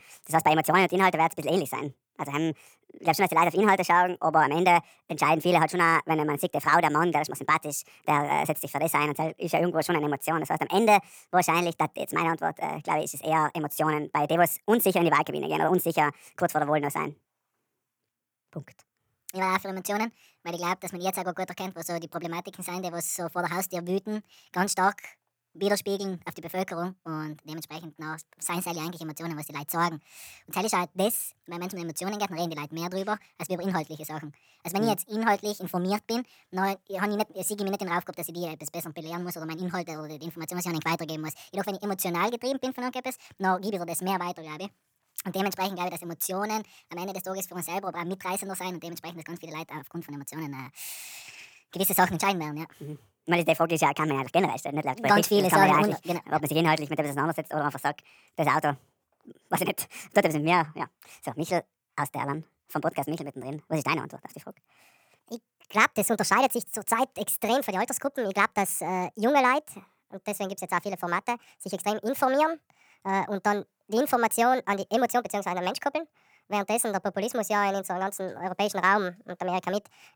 Das heißt, bei Emotionen und Inhalten wird es ein bisschen ähnlich sein. Also ich glaube schon, dass die Leute auf Inhalte schauen, aber am Ende entscheiden viele halt schon auch, wenn man sieht, die Frau, der Mann, der ist mal sympathisch, der äh, setzt sich für das ein und sagt, ist ja irgendwo schon eine Emotion. Das heißt, am Ende. Wahrscheinlich, das ist jetzt meine Antwort, äh, glaube ich, ist es eher Emotionen bei denen, unsicher in die Wahlkabine gehen oder unsicher kurz vor der noch sein. Punkt. Ich war auch für Emotionen, weil ich glaube, dass man jetzt auch gut erkennt, wo so die Problematiken sind, die was so vor der Haustür wüten, ganz stark widerspiegeln auf die Bevölkerung und dementsprechend nach. Sein eigentlich Emotionen, was die Leute sorgen. Und teilisch ist halt das, weil wenn es um Emotionen geht, dann reden die Leute mehr drüber, als wir über inhaltliche Sachen. Also, wenn ich jetzt inhaltlich informiert bin, dann siege ich, ich mich nicht darauf, dass ich die etwas besser belehren muss oder mein Inhalt oder die Information, was ich an weitergeben muss. Jedoch, wenn ich emotional getrieben bin von irgendetwas, dann gebe ich das mehr weiter, glaube ich. Und dementsprechend glaube ich, dass Emotionen. Am Ende des Tages für uns selber aber auch mitreißender sein und dementsprechend, dass ganz viele Leute auch aufgrund von Emotionen äh, gewisse Sachen entscheiden werden. Ja. Mhm. Ich meine, die Frage ist ja, kann man ja eigentlich generell stellen, nicht läuft Ganz nicht. viele das Sachen man ja 100, genau. ja. Ob man sich inhaltlich mit dem auseinandersetzt oder einfach sagt, das Auto, was ich nicht, tut etwas mit mir, ja. So, Michel aus derland vom Podcast Michel mittendrin. Was ist deine Antwort auf die Frage? Ich glaube, das unterscheidet sich zurzeit extrem für die Altersgruppen. Ich glaube, dass äh, junge Leute, und deswegen gibt es jetzt auch viele Formate, sich extrem informieren äh, und dann die Information an die Emotion bzw. an den Mensch koppeln, währenddessen der Populismus ja in unserem ganzen europäischen Raum und Amerika mit